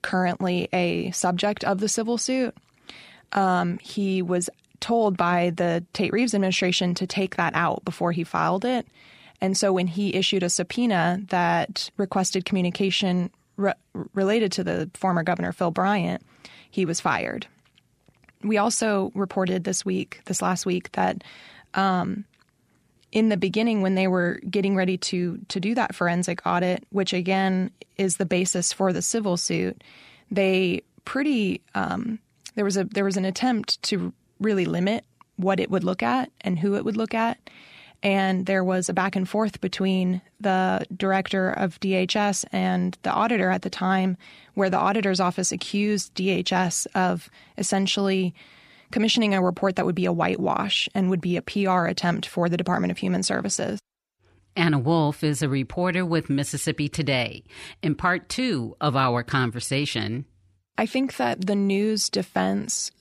currently a subject of the civil suit, um, he was told by the Tate Reeves administration to take that out before he filed it. And so when he issued a subpoena that requested communication re- related to the former governor Phil Bryant, he was fired. We also reported this week, this last week, that. Um, in the beginning, when they were getting ready to to do that forensic audit, which again is the basis for the civil suit, they pretty um, there was a there was an attempt to really limit what it would look at and who it would look at, and there was a back and forth between the director of DHS and the auditor at the time, where the auditor's office accused DHS of essentially. Commissioning a report that would be a whitewash and would be a PR attempt for the Department of Human Services. Anna Wolf is a reporter with Mississippi Today. In part two of our conversation, I think that the news defense